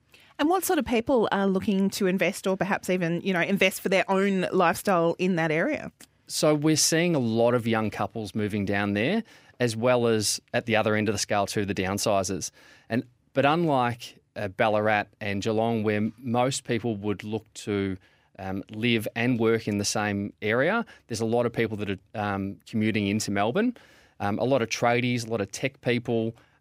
And what sort of people are looking to invest, or perhaps even you know, invest for their own lifestyle in that area? So we're seeing a lot of young couples moving down there, as well as at the other end of the scale, too, the downsizers. And but unlike uh, Ballarat and Geelong, where most people would look to um, live and work in the same area, there's a lot of people that are um, commuting into Melbourne, um, a lot of tradies, a lot of tech people.